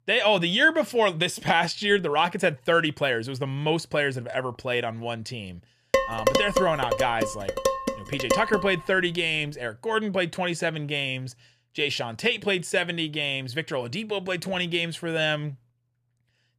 they. Oh, the year before this past year, the Rockets had 30 players. It was the most players that have ever played on one team. Um, but they're throwing out guys like, you know, PJ Tucker played 30 games. Eric Gordon played 27 games. Jay Sean Tate played 70 games. Victor Oladipo played 20 games for them.